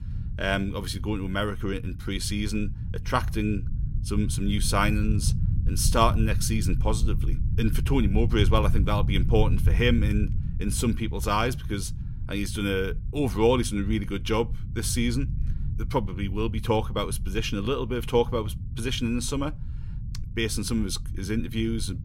Um, obviously going to America in pre preseason, attracting some some new signings and starting next season positively. And for Tony Mowbray as well, I think that'll be important for him in, in some people's eyes because he's done a overall he's done a really good job this season. There probably will be talk about his position, a little bit of talk about his position in the summer, based on some of his, his interviews